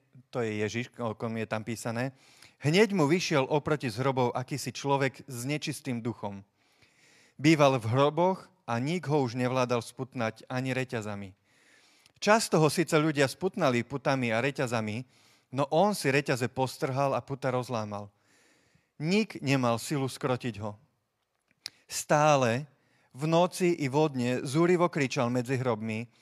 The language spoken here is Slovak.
to je Ježiš, o kom je tam písané, hneď mu vyšiel oproti z hrobov akýsi človek s nečistým duchom. Býval v hroboch a nik ho už nevládal sputnať ani reťazami. Často ho síce ľudia sputnali putami a reťazami, no on si reťaze postrhal a puta rozlámal. Nik nemal silu skrotiť ho. Stále v noci i vodne zúrivo kričal medzi hrobmi,